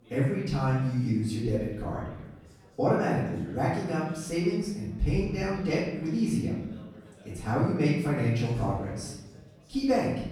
every time you use your debit card. Automatically racking up savings and paying down debt with EasyUp. It's how you make financial progress. KeyBank.